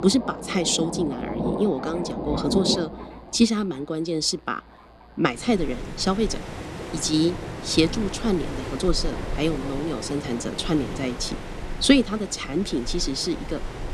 是把菜收进来而已，因为我刚刚讲过合作社，其实它蛮关键，是把买菜的人、消费者以及协助串联的合作社，还有农友生产者串联在一起，所以它的产品其实是一个